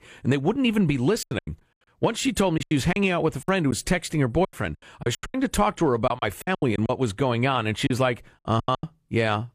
and they wouldn't even be listening. Once she told me she was hanging out with a friend who was texting her boyfriend. I was trying to talk to her about my family and what was going on, and she was like, Uh huh, yeah,